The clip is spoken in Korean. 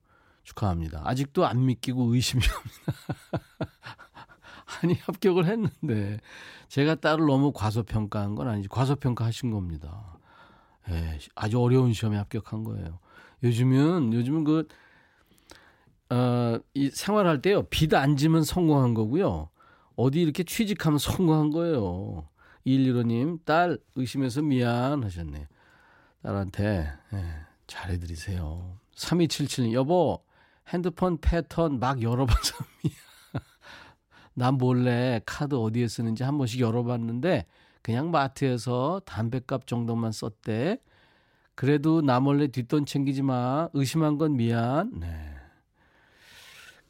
축하합니다 아직도 안 믿기고 의심이 납니다 아니 합격을 했는데 제가 딸을 너무 과소평가한 건 아니지 과소평가 하신 겁니다 예 아주 어려운 시험에 합격한 거예요 요즘은 요즘은 그 어, 이 생활할 때요, 빚안지면 성공한 거고요. 어디 이렇게 취직하면 성공한 거예요. 2 1 1님 딸, 의심해서 미안하셨네. 딸한테, 예, 잘해드리세요. 3277, 여보, 핸드폰 패턴 막 열어봐서 미안. 난 몰래 카드 어디에 쓰는지 한 번씩 열어봤는데, 그냥 마트에서 담배값 정도만 썼대. 그래도 나 몰래 뒷돈 챙기지 마. 의심한 건 미안. 네.